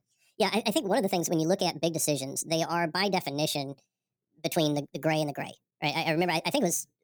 yeah I, I think one of the things when you look at big decisions they are by definition between the, the gray and the gray right i, I remember I, I think it was